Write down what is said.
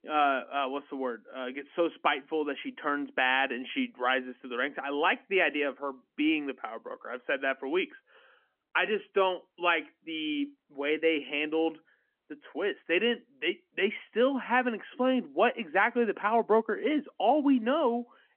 uh uh what's the word uh gets so spiteful that she turns bad and she rises to the ranks i like the idea of her being the power broker i've said that for weeks i just don't like the way they handled the twist they didn't they they still haven't explained what exactly the power broker is all we know